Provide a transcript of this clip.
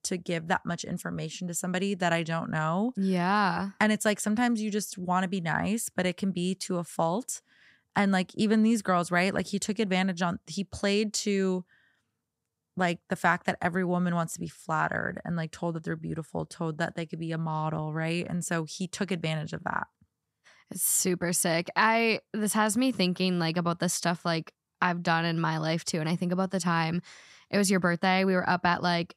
to give that much information to somebody that I don't know. Yeah. And it's like sometimes you just want to be nice but it can be to a fault. And like even these girls, right? Like he took advantage on he played to like the fact that every woman wants to be flattered and like told that they're beautiful, told that they could be a model, right? And so he took advantage of that. It's super sick. I this has me thinking like about this stuff like I've done in my life too and I think about the time it was your birthday we were up at like